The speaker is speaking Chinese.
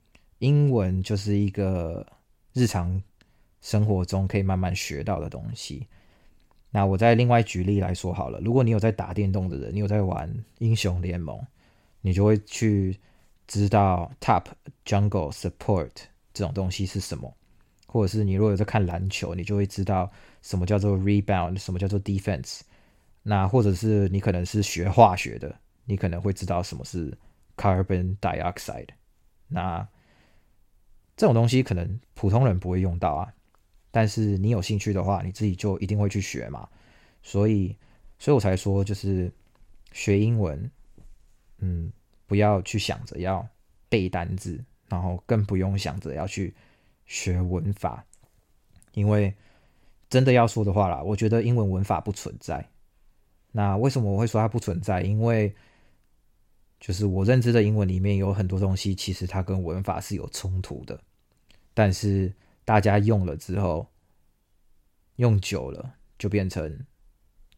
英文就是一个日常生活中可以慢慢学到的东西。那我再另外举例来说好了，如果你有在打电动的人，你有在玩英雄联盟，你就会去知道 top、jungle、support 这种东西是什么；或者是你如果有在看篮球，你就会知道什么叫做 rebound、什么叫做 defense。那或者是你可能是学化学的，你可能会知道什么是 carbon dioxide。那这种东西可能普通人不会用到啊。但是你有兴趣的话，你自己就一定会去学嘛。所以，所以我才说，就是学英文，嗯，不要去想着要背单字，然后更不用想着要去学文法，因为真的要说的话啦，我觉得英文文法不存在。那为什么我会说它不存在？因为就是我认知的英文里面有很多东西，其实它跟文法是有冲突的，但是。大家用了之后，用久了就变成